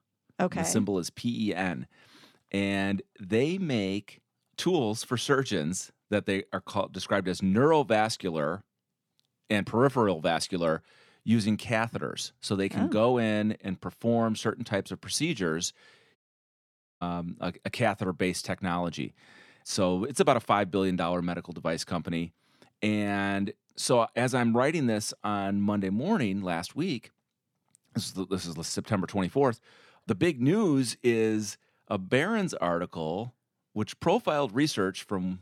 Okay. The symbol is P E N. And they make tools for surgeons that they are called described as neurovascular and peripheral vascular using catheters, so they can oh. go in and perform certain types of procedures um, a, a catheter based technology. So it's about a five billion dollar medical device company. And so as I'm writing this on Monday morning last week, this is, the, this is the September 24th. The big news is a Barron's article which profiled research from